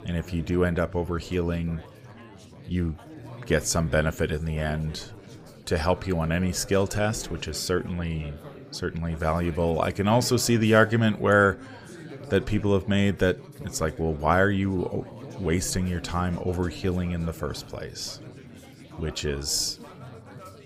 and if you do end up overhealing you get some benefit in the end to help you on any skill test which is certainly certainly valuable i can also see the argument where that people have made that it's like well why are you o- wasting your time overhealing in the first place which is